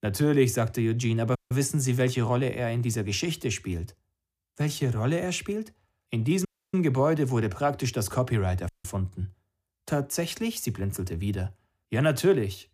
Natürlich, sagte Eugene, aber wissen Sie, welche Rolle er in dieser Geschichte spielt? Welche Rolle er spielt? In diesem Gebäude wurde praktisch das Copyright erfunden. Tatsächlich? Sie blinzelte wieder. Ja, natürlich.